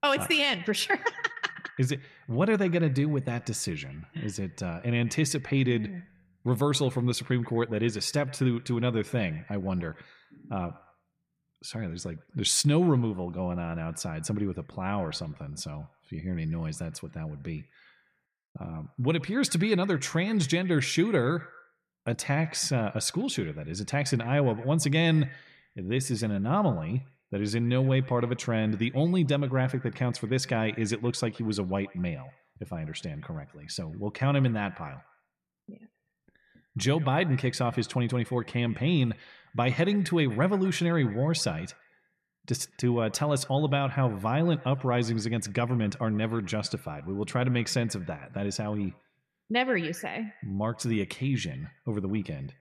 Oh, it's uh, the end for sure. is it? What are they going to do with that decision? Is it uh, an anticipated oh. reversal from the Supreme Court that is a step to to another thing? I wonder. Uh, Sorry, there's like there's snow removal going on outside. Somebody with a plow or something. So if you hear any noise, that's what that would be. Um, what appears to be another transgender shooter attacks uh, a school shooter. That is attacks in Iowa. But once again, this is an anomaly that is in no way part of a trend. The only demographic that counts for this guy is it looks like he was a white male, if I understand correctly. So we'll count him in that pile. Joe Biden kicks off his 2024 campaign by heading to a revolutionary war site to, to uh, tell us all about how violent uprisings against government are never justified. We will try to make sense of that. That is how he never, you say, marked the occasion over the weekend.